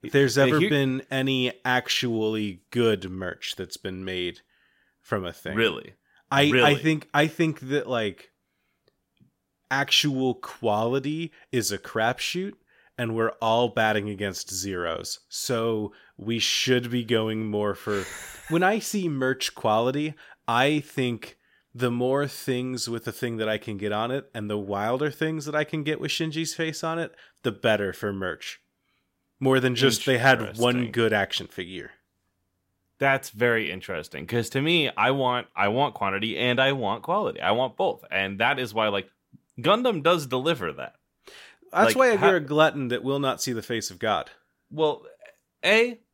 there's ever Here- been any actually good merch that's been made from a thing. Really. I really? I think I think that like actual quality is a crapshoot and we're all batting against zeros. So we should be going more for When I see merch quality, I think the more things with the thing that I can get on it, and the wilder things that I can get with Shinji's face on it, the better for merch. More than just they had one good action figure. That's very interesting because to me, I want I want quantity and I want quality. I want both, and that is why like Gundam does deliver that. That's like, why I hear ha- a glutton that will not see the face of God. Well, a